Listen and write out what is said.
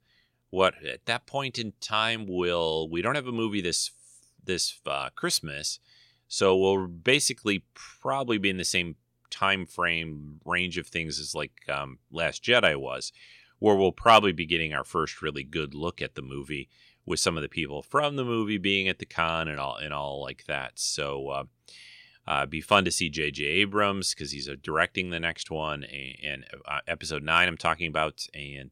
What at that point in time will we don't have a movie this this uh, Christmas, so we'll basically probably be in the same. Time frame range of things is like um, Last Jedi was, where we'll probably be getting our first really good look at the movie with some of the people from the movie being at the con and all and all like that. So, uh, uh, be fun to see J.J. Abrams because he's uh, directing the next one and, and uh, Episode Nine. I'm talking about